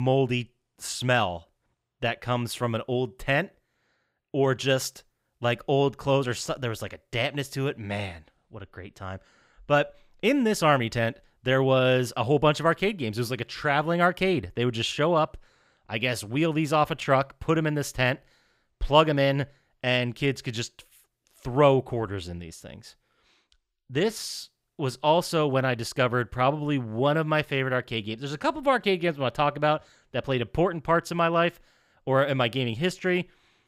moldy smell that comes from an old tent or just like old clothes, or su- there was like a dampness to it. Man, what a great time. But in this army tent, there was a whole bunch of arcade games. It was like a traveling arcade. They would just show up, I guess, wheel these off a truck, put them in this tent, plug them in, and kids could just throw quarters in these things. This was also when I discovered probably one of my favorite arcade games. There's a couple of arcade games I wanna talk about that played important parts in my life. Or in my gaming history,